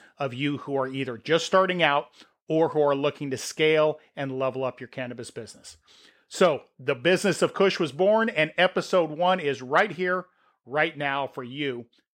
of you who are either just starting out or who are looking to scale and level up your cannabis business. So, the business of Kush was born, and episode one is right here, right now, for you,